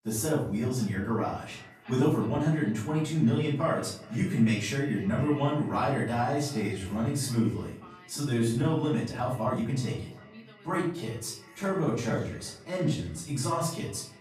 the set of wheels in your garage. With over 122 million parts, you can make sure your number one ride or die stays running smoothly, so there's no limit to how far you can take it. Brake kits, turbochargers, engines, exhaust kits,